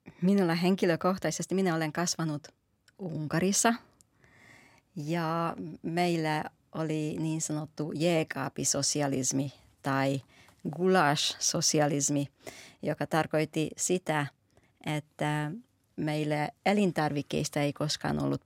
Minulla henkilökohtaisesti minä olen kasvanut Unkarissa ja meillä oli niin sanottu jääkaappi sosialismi tai gulash sosialismi joka tarkoitti sitä että meillä elintarvikkeista ei koskaan ollut